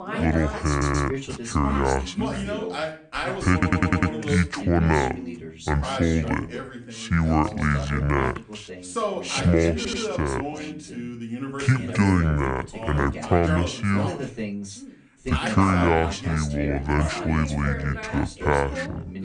little hint of curiosity. Pick each one up, unfold it, see where it leads you next. Small steps. Keep doing that, and I promise you, the curiosity will eventually lead you to a passion.